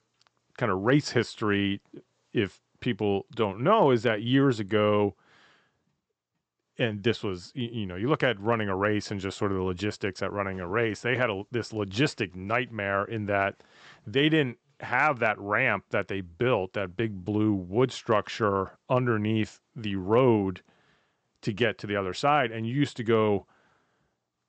Kind of race history, if people don't know, is that years ago, and this was, you know, you look at running a race and just sort of the logistics at running a race, they had a, this logistic nightmare in that they didn't have that ramp that they built, that big blue wood structure underneath the road to get to the other side. And you used to go.